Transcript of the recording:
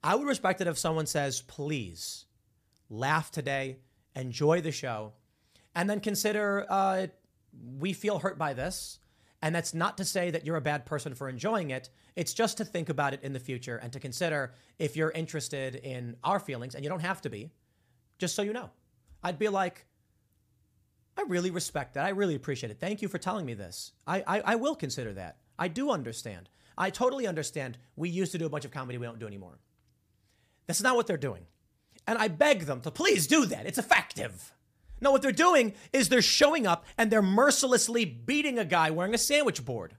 I would respect it if someone says, please laugh today, enjoy the show, and then consider uh, we feel hurt by this. And that's not to say that you're a bad person for enjoying it. It's just to think about it in the future and to consider if you're interested in our feelings, and you don't have to be, just so you know. I'd be like, I really respect that. I really appreciate it. Thank you for telling me this. I, I, I will consider that. I do understand i totally understand we used to do a bunch of comedy we don't do anymore that's not what they're doing and i beg them to please do that it's effective now what they're doing is they're showing up and they're mercilessly beating a guy wearing a sandwich board